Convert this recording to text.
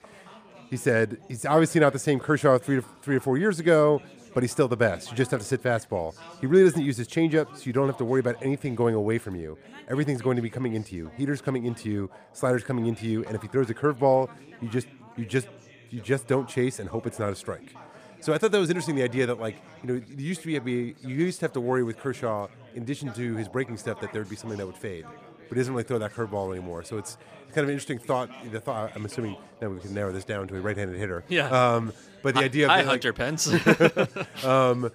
He said, he's obviously not the same Kershaw three to f- three or four years ago, but he's still the best. You just have to sit fastball. He really doesn't use his changeup, so you don't have to worry about anything going away from you. Everything's going to be coming into you. Heater's coming into you. Slider's coming into you. And if he throws a curveball, you just you just you just don't chase and hope it's not a strike. So I thought that was interesting. The idea that like you know, it used to be, be you used to have to worry with Kershaw in addition to his breaking stuff that there would be something that would fade. But he doesn't really throw that curveball anymore, so it's kind of an interesting thought. The thought I'm assuming that we can narrow this down to a right-handed hitter. Yeah. Um, but the I, idea I of the, Hunter like, Pence. um